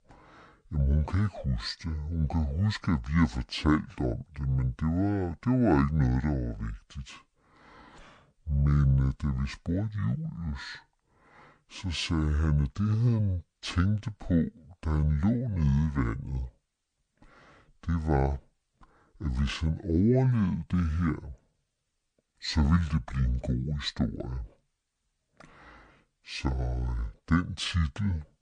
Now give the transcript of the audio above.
jamen hun kan ikke huske det. Hun kan huske, at vi har fortalt om det, men det var, det var ikke noget, der var vigtigt. Men øh, da vi spurgte Julius, så sagde han, at det, havde han tænkte på, da han lå nede i vandet, det var, at hvis han overlevede det her, så ville det blive en god historie. Så den titel,